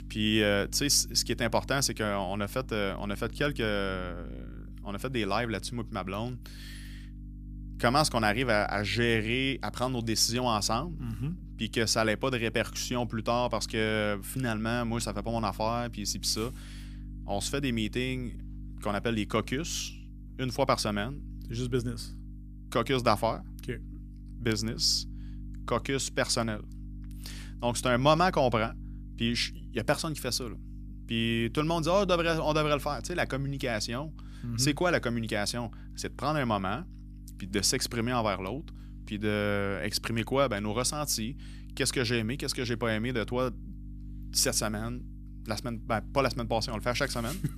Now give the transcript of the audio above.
Puis, euh, tu sais, c- ce qui est important, c'est qu'on a fait, euh, on a fait quelques... Euh, on a fait des lives là-dessus, moi et ma blonde. Comment est-ce qu'on arrive à, à gérer, à prendre nos décisions ensemble mm-hmm. puis que ça n'ait pas de répercussions plus tard parce que finalement, moi, ça ne fait pas mon affaire puis ci, puis ça. On se fait des meetings qu'on appelle les caucus une fois par semaine. C'est juste business. Caucus d'affaires. Okay. Business. Caucus personnel. Donc c'est un moment qu'on prend. Puis il n'y a personne qui fait ça. Là. Puis tout le monde dit oh, on, devrait, on devrait le faire. Tu sais la communication. Mm-hmm. C'est quoi la communication C'est de prendre un moment puis de s'exprimer envers l'autre puis de exprimer quoi Ben nos ressentis. Qu'est-ce que j'ai aimé Qu'est-ce que j'ai pas aimé de toi cette semaine la semaine, ben pas la semaine passée, on le fait à chaque semaine.